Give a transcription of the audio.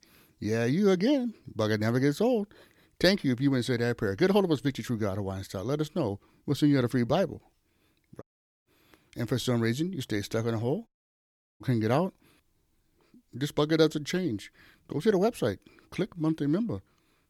Yeah, you again. Bugger never gets old. Thank you if you wouldn't say that prayer. Good hold of us, victory, true God, Hawaiian style. Let us know. We'll send you out a free Bible. Raja. And for some reason, you stay stuck in a hole. don't know can get out. This bugger doesn't change. Go to the website, click monthly member,